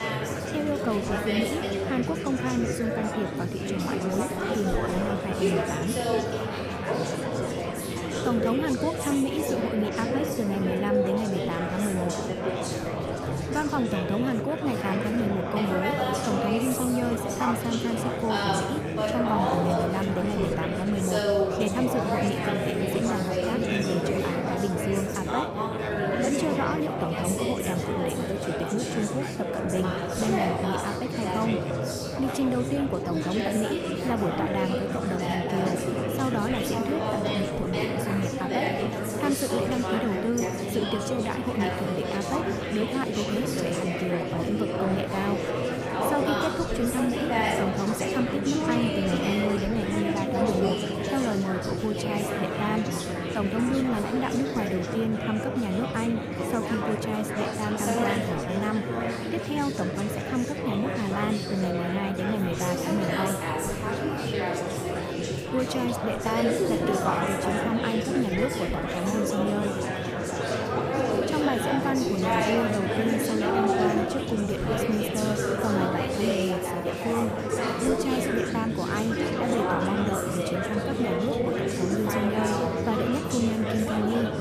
Theo yêu cầu từ phía Mỹ, Hàn Quốc công khai nội dung can thiệp vào thị trường ngoại hối từ nửa cuối năm 2018. Tổng thống Hàn Quốc thăm Mỹ dự hội nghị APEC từ ngày 15 đến ngày 18 tháng 11. Văn phòng Tổng thống Hàn Quốc ngày 8 tháng 11 công bố, Tổng thống Yoon Suk Yeol sẽ thăm San Francisco của Mỹ trong vòng từ ngày 15 đến ngày 18 tháng 11 để tham dự hội nghị thượng đỉnh Diễn đàn hợp tác kinh tế châu Á Thái Bình Dương APEC. Vẫn chưa rõ liệu tổng thống có hội đàm thượng đỉnh với chủ tịch nước Trung Quốc Tập Cận Bình bên lề hội nghị APEC hay không. Lịch trình đầu tiên của Tổng thống tại Mỹ là buổi tọa đàm với cộng đồng Hàn Kiều, sau đó là diễn thuyết tại Hội nghị Thượng đỉnh Doanh nghiệp APEC, tham dự lễ đăng ký đầu tư, dự tiệc chiêu đãi Hội nghị Thượng đỉnh APEC đối thoại với thế hệ trẻ Hàn Kiều ở lĩnh vực công nghệ cao. Sau khi kết thúc chuyến thăm Mỹ, Tổng thống sẽ thăm tiếp nước Anh từ ngày 20 đến ngày 23 tháng 11, theo lời mời của vua Charles Đệ Tam. Tổng thống Yun là lãnh đạo nước ngoài đầu tiên thăm cấp nhà nước Anh sau khi vua Charles Đệ Tam đăng quang hồi tháng 5. Tiếp theo, Tổng thống sẽ thăm cấp nhà nước Hà Lan từ ngày 12 đến ngày 13 tháng 12. Vua Charles Đệ Tam đặt kỳ vọng về chuyến thăm Anh cấp nhà nước của Tổng thống Yun Song Yeol. Trong bài diễn văn của nhà vua đầu tiên sau lễ đăng quang trước cung điện Westminster vào ngày 7 tháng 11 giờ địa phương, vua Charles Đệ Tam của Anh đã bày tỏ mong đợi về chuyến thăm cấp nhà nước của Tổng thống Yun Song Yeol và đệ nhất phu nhân Kim